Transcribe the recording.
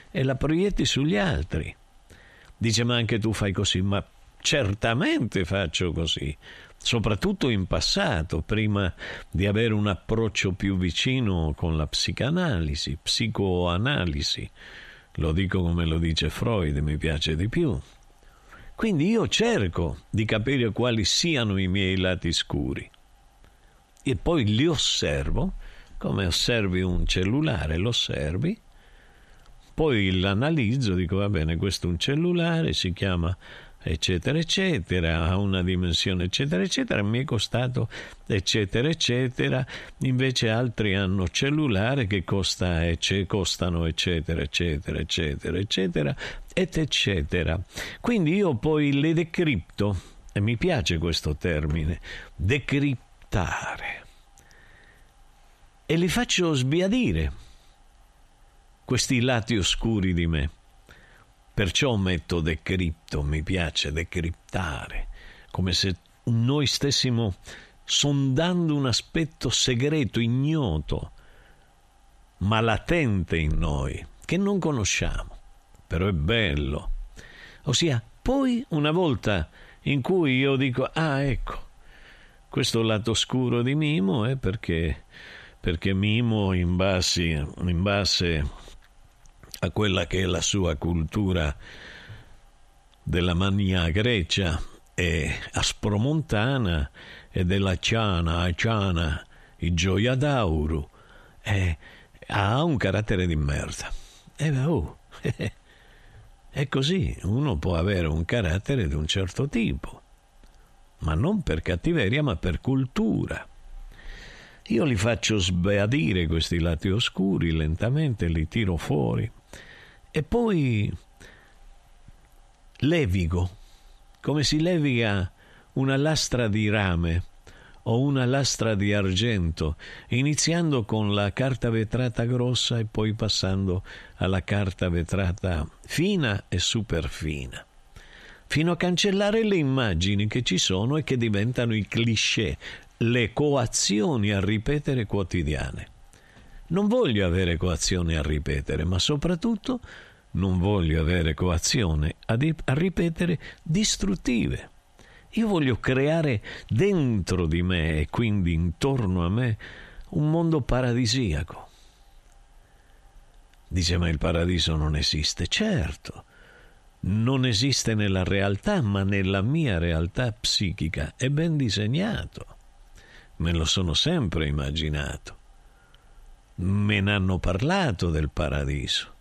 e la proietti sugli altri. Dice, ma anche tu fai così, ma certamente faccio così, soprattutto in passato, prima di avere un approccio più vicino con la psicanalisi, psicoanalisi. Lo dico come lo dice Freud, mi piace di più. Quindi io cerco di capire quali siano i miei lati scuri e poi li osservo come osservi un cellulare, lo osservi, poi l'analizzo, dico, va bene, questo è un cellulare, si chiama, eccetera, eccetera, ha una dimensione, eccetera, eccetera, mi è costato, eccetera, eccetera, invece altri hanno cellulare che costa, ecce, costano, eccetera, eccetera, eccetera, eccetera, eccetera, et, eccetera. Quindi io poi le decripto, e mi piace questo termine, decriptare e li faccio sbiadire questi lati oscuri di me perciò metto decripto mi piace decriptare come se noi stessimo sondando un aspetto segreto ignoto ma latente in noi che non conosciamo però è bello ossia poi una volta in cui io dico ah ecco questo lato oscuro di mimo è perché perché Mimo in base, in base a quella che è la sua cultura della mania grecia, e aspromontana e della ciana a ciana, i gioia d'auro, è, ha un carattere di merda. E, oh, eh, è così, uno può avere un carattere di un certo tipo, ma non per cattiveria, ma per cultura. Io li faccio sbeadire questi lati oscuri lentamente, li tiro fuori e poi levigo, come si leviga una lastra di rame o una lastra di argento, iniziando con la carta vetrata grossa e poi passando alla carta vetrata fina e superfina, fino a cancellare le immagini che ci sono e che diventano i cliché. Le coazioni a ripetere quotidiane. Non voglio avere coazione a ripetere, ma soprattutto non voglio avere coazione a, di- a ripetere distruttive. Io voglio creare dentro di me e quindi intorno a me un mondo paradisiaco. Dice: Ma il paradiso non esiste. Certo, non esiste nella realtà, ma nella mia realtà psichica è ben disegnato. Me lo sono sempre immaginato. Me ne hanno parlato del paradiso,